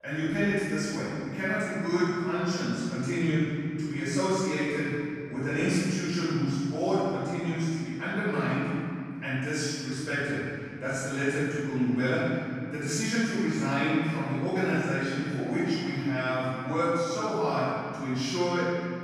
and you pen it this way: We cannot, in good conscience, continue to be associated with an institution whose board continues to be undermined. And disrespected. That's the letter to Kungubela. The decision to resign from the organisation for which we have worked so hard to ensure